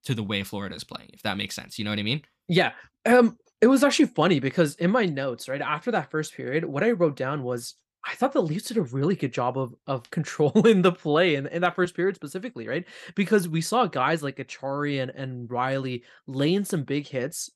to the way Florida is playing, if that makes sense. You know what I mean? Yeah. Um, it was actually funny because in my notes, right after that first period, what I wrote down was I thought the Leafs did a really good job of, of controlling the play in, in that first period specifically, right? Because we saw guys like Achari and and Riley laying some big hits